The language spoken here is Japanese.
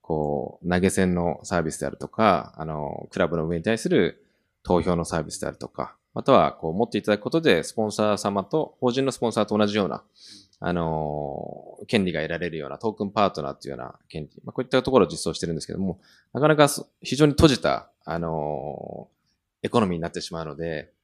こう、投げ銭のサービスであるとか、あの、クラブの運営に対する投票のサービスであるとか、または、こう、持っていただくことで、スポンサー様と、法人のスポンサーと同じような、あの、権利が得られるような、トークンパートナーというような権利、まあ、こういったところを実装してるんですけども、なかなか非常に閉じた、あの、エコノミーになってしまうので、